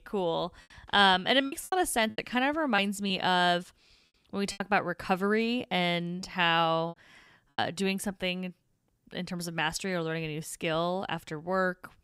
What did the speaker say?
cool. Um, and it makes a lot of sense. It kind of reminds me of when we talk about recovery and how uh, doing something in terms of mastery or learning a new skill after work